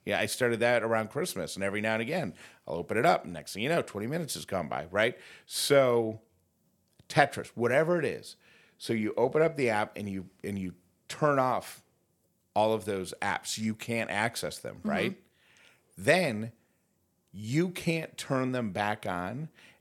yeah. I started that around Christmas, and every now and again, I'll open it up. And next thing you know, twenty minutes has gone by, right? So Tetris, whatever it is. So you open up the app and you and you turn off all of those apps. You can't access them, mm-hmm. right? Then. You can't turn them back on